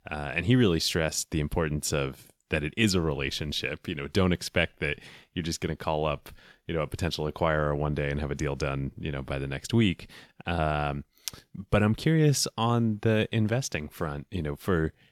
Uh, and he really stressed the importance of that. It is a relationship, you know, don't expect that you're just going to call up, you know, a potential acquirer one day and have a deal done, you know, by the next week. Um, but I'm curious on the investing front, you know, for